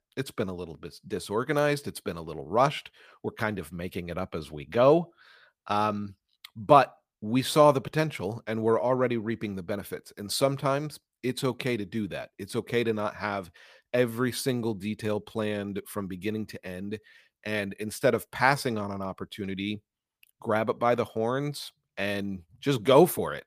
It's been a little bit disorganized. It's been a little rushed. We're kind of making it up as we go, um, but we saw the potential, and we're already reaping the benefits. And sometimes it's okay to do that. It's okay to not have every single detail planned from beginning to end. And instead of passing on an opportunity, grab it by the horns and just go for